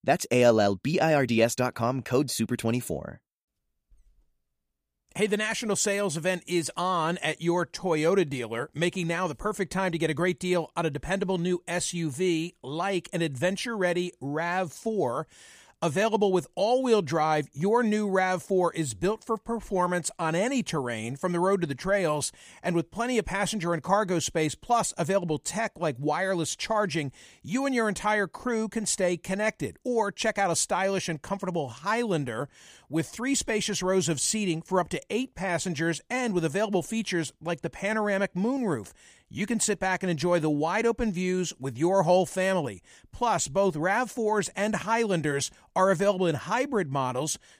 That's com code Super24. Hey, the national sales event is on at your Toyota dealer, making now the perfect time to get a great deal on a dependable new SUV like an adventure ready RAV4. Available with all wheel drive, your new RAV4 is built for performance on any terrain from the road to the trails. And with plenty of passenger and cargo space, plus available tech like wireless charging, you and your entire crew can stay connected. Or check out a stylish and comfortable Highlander with three spacious rows of seating for up to eight passengers and with available features like the panoramic moonroof. You can sit back and enjoy the wide open views with your whole family. Plus, both RAV4s and Highlanders are available in hybrid models,